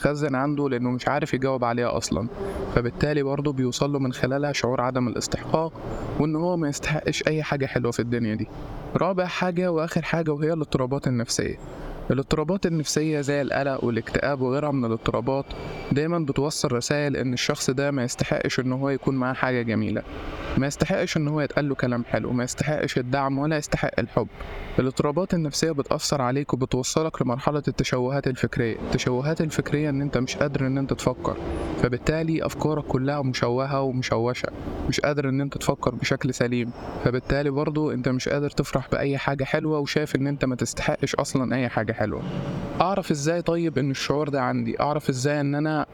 عنده لانه مش عارف يجاوب عليها اصلا فبالتالي برده بيوصل من خلالها شعور عدم الاستحقاق وان هو ما اي حاجه حلوه في الدنيا دي رابع حاجه واخر حاجه وهي الاضطرابات النفسيه الاضطرابات النفسية زي القلق والاكتئاب وغيرها من الاضطرابات دايما بتوصل رسائل إن الشخص ده ما يستحقش إن هو يكون معاه حاجة جميلة ما يستحقش إن هو يتقال له كلام حلو ما يستحقش الدعم ولا يستحق الحب الاضطرابات النفسية بتأثر عليك وبتوصلك لمرحلة التشوهات الفكرية التشوهات الفكرية إن أنت مش قادر إن أنت تفكر فبالتالي أفكارك كلها مشوهة ومشوشة مش قادر إن أنت تفكر بشكل سليم فبالتالي برضو انت مش قادر تفرح بأي حاجة حلوة وشايف ان انت ما تستحقش اصلا اي حاجة حلوة اعرف ازاي طيب ان الشعور ده عندي اعرف ازاي ان انا